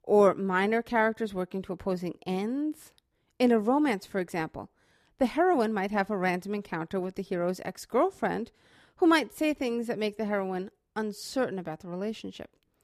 Or minor characters working to opposing ends. In a romance, for example, the heroine might have a random encounter with the hero's ex girlfriend who might say things that make the heroine uncertain about the relationship.